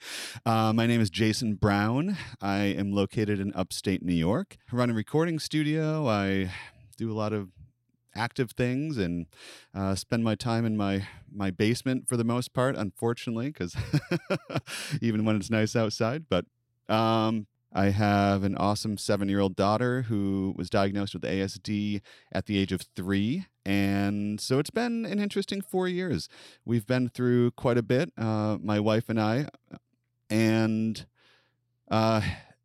Uh, my name is Jason Brown. I am located in upstate New York. I run a recording studio. I do a lot of active things and uh, spend my time in my, my basement for the most part, unfortunately, because even when it's nice outside. But. Um, I have an awesome seven year old daughter who was diagnosed with ASD at the age of three. And so it's been an interesting four years. We've been through quite a bit, uh, my wife and I. And uh,